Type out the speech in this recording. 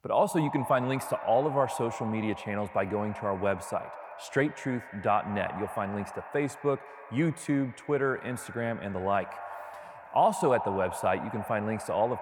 but also you can find links to all of our social media channels by going to our website, straighttruth.net. You'll find links to Facebook, YouTube, Twitter, Instagram, and the like. Also at the website you can find links to all of